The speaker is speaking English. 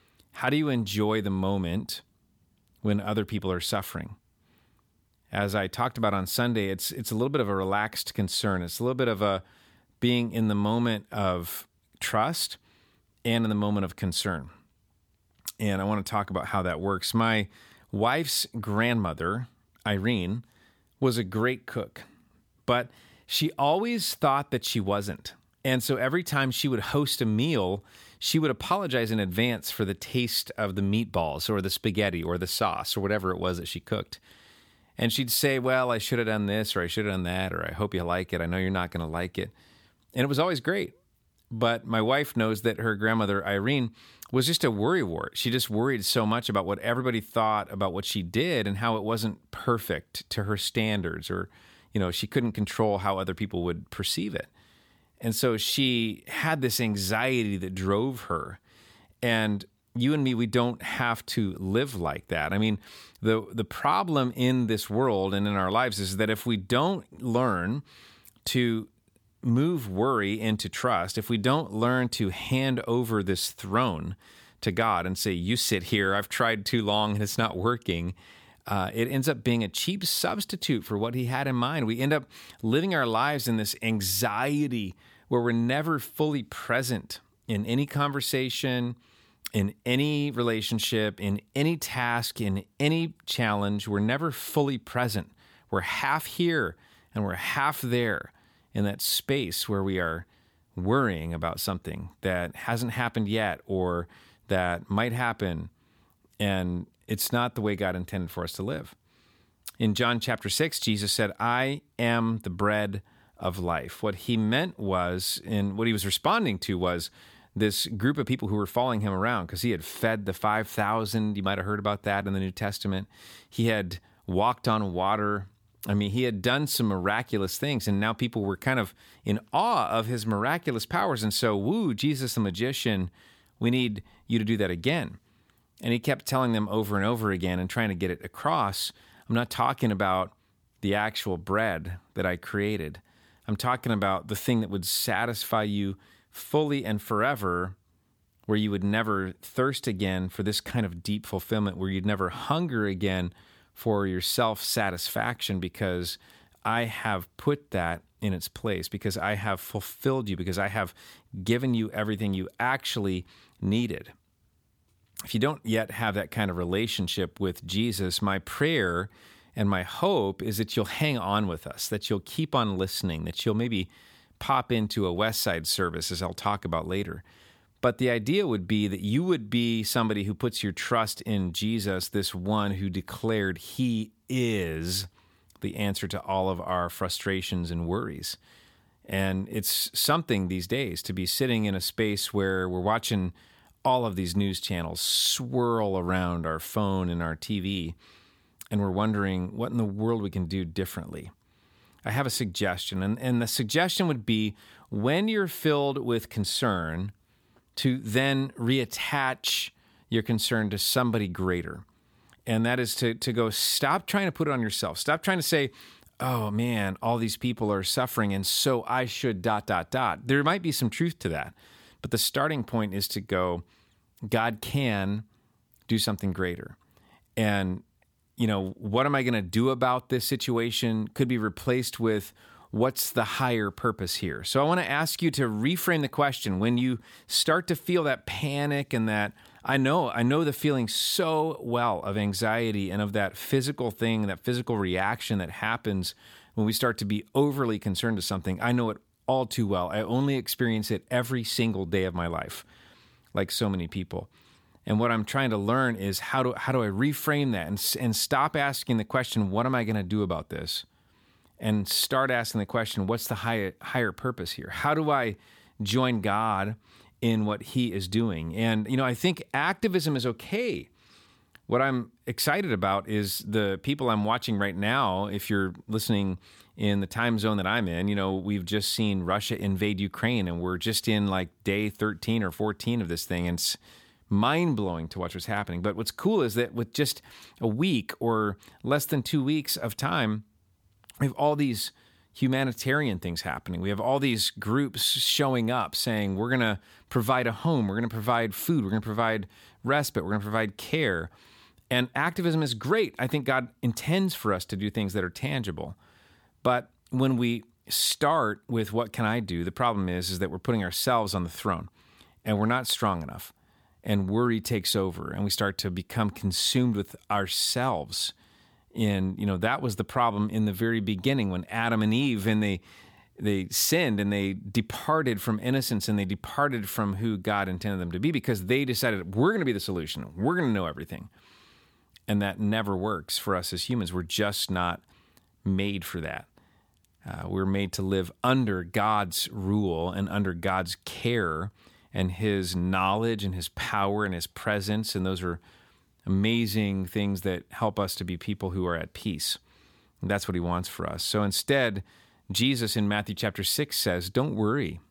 How do you enjoy the moment when other people are suffering? As I talked about on Sunday, it's, it's a little bit of a relaxed concern. It's a little bit of a being in the moment of trust and in the moment of concern. And I want to talk about how that works. My wife's grandmother, Irene, was a great cook, but she always thought that she wasn't. And so every time she would host a meal, she would apologize in advance for the taste of the meatballs or the spaghetti or the sauce or whatever it was that she cooked. And she'd say, Well, I should have done this, or I should have done that, or I hope you like it. I know you're not going to like it. And it was always great. But my wife knows that her grandmother, Irene, was just a worry She just worried so much about what everybody thought about what she did and how it wasn't perfect to her standards, or, you know, she couldn't control how other people would perceive it. And so she had this anxiety that drove her. And you and me, we don't have to live like that. I mean, the, the problem in this world and in our lives is that if we don't learn to move worry into trust, if we don't learn to hand over this throne to God and say, You sit here, I've tried too long and it's not working, uh, it ends up being a cheap substitute for what He had in mind. We end up living our lives in this anxiety where we're never fully present in any conversation. In any relationship, in any task, in any challenge, we're never fully present. We're half here and we're half there in that space where we are worrying about something that hasn't happened yet or that might happen. And it's not the way God intended for us to live. In John chapter six, Jesus said, I am the bread of life. What he meant was, and what he was responding to was, this group of people who were following him around because he had fed the 5,000. You might have heard about that in the New Testament. He had walked on water. I mean, he had done some miraculous things, and now people were kind of in awe of his miraculous powers. And so, woo, Jesus the magician, we need you to do that again. And he kept telling them over and over again and trying to get it across. I'm not talking about the actual bread that I created, I'm talking about the thing that would satisfy you. Fully and forever, where you would never thirst again for this kind of deep fulfillment, where you'd never hunger again for your self satisfaction because I have put that in its place, because I have fulfilled you, because I have given you everything you actually needed. If you don't yet have that kind of relationship with Jesus, my prayer and my hope is that you'll hang on with us, that you'll keep on listening, that you'll maybe. Pop into a West Side service, as I'll talk about later. But the idea would be that you would be somebody who puts your trust in Jesus, this one who declared he is the answer to all of our frustrations and worries. And it's something these days to be sitting in a space where we're watching all of these news channels swirl around our phone and our TV, and we're wondering what in the world we can do differently. I have a suggestion, and, and the suggestion would be when you're filled with concern, to then reattach your concern to somebody greater, and that is to to go stop trying to put it on yourself. Stop trying to say, "Oh man, all these people are suffering, and so I should dot dot dot." There might be some truth to that, but the starting point is to go. God can do something greater, and you know what am i going to do about this situation could be replaced with what's the higher purpose here so i want to ask you to reframe the question when you start to feel that panic and that i know i know the feeling so well of anxiety and of that physical thing that physical reaction that happens when we start to be overly concerned with something i know it all too well i only experience it every single day of my life like so many people and what i'm trying to learn is how do, how do i reframe that and and stop asking the question what am i going to do about this and start asking the question what's the high, higher purpose here how do i join god in what he is doing and you know i think activism is okay what i'm excited about is the people i'm watching right now if you're listening in the time zone that i'm in you know we've just seen russia invade ukraine and we're just in like day 13 or 14 of this thing and it's mind blowing to watch what's happening. But what's cool is that with just a week or less than two weeks of time, we have all these humanitarian things happening. We have all these groups showing up saying, we're gonna provide a home, we're gonna provide food, we're gonna provide respite, we're gonna provide care. And activism is great. I think God intends for us to do things that are tangible. But when we start with what can I do, the problem is is that we're putting ourselves on the throne and we're not strong enough. And worry takes over, and we start to become consumed with ourselves. And, you know, that was the problem in the very beginning when Adam and Eve, and they, they sinned, and they departed from innocence, and they departed from who God intended them to be because they decided, we're going to be the solution. We're going to know everything. And that never works for us as humans. We're just not made for that. Uh, we're made to live under God's rule and under God's care and his knowledge and his power and his presence. And those are amazing things that help us to be people who are at peace. And that's what he wants for us. So instead, Jesus in Matthew chapter six says, Don't worry.